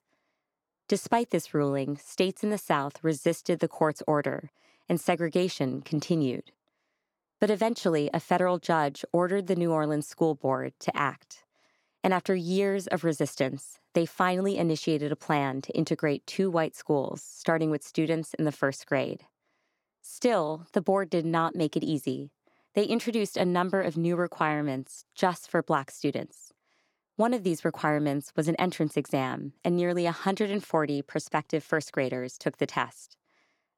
Despite this ruling, states in the South resisted the court's order, and segregation continued. But eventually, a federal judge ordered the New Orleans School Board to act. And after years of resistance, they finally initiated a plan to integrate two white schools, starting with students in the first grade. Still, the board did not make it easy. They introduced a number of new requirements just for black students. One of these requirements was an entrance exam, and nearly 140 prospective first graders took the test.